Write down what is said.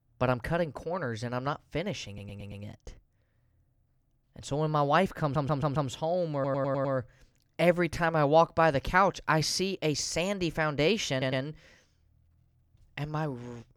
But I'm cutting corners and I'm not finishing it. And so when my wife comes home or every time I walk by the couch, I see a sandy foundation and my